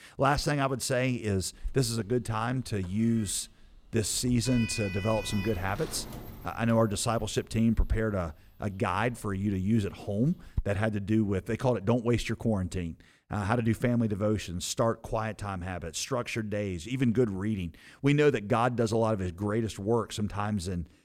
Last thing I would say is this is a good time to use this season to develop some good habits i know our discipleship team prepared a, a guide for you to use at home that had to do with they called it don't waste your quarantine uh, how to do family devotions start quiet time habits structured days even good reading we know that god does a lot of his greatest work sometimes in